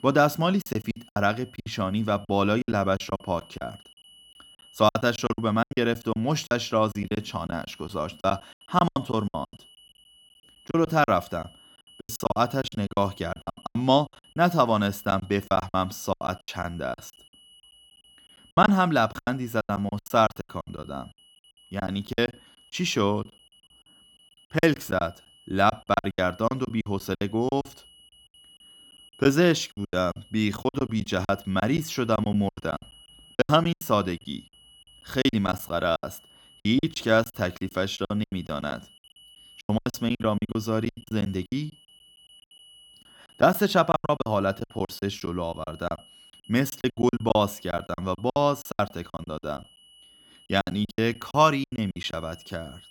با دستمالی سفید عرق پیشانی و بالای لبش را پاک کرد. ساعتش را رو به من گرفت و مشتش را زیر چانهش گذاشت و همانطور ماند. جلوتر رفتم. به ساعتش نگاه کردم اما نتوانستم بفهمم ساعت چند است من هم لبخندی زدم و سر تکان دادم یعنی که چی شد پلک زد لب برگرداند و بی حسله گفت پزشک بودم بی خود و بی جهت مریض شدم و مردم به همین سادگی خیلی مسخره است هیچ کس تکلیفش را نمی داند. شما اسم این را می زندگی؟ دست چپم را به حالت پرسش جلو آوردم مثل گل باز کردم و باز سرتکان دادم یعنی که کاری نمی شود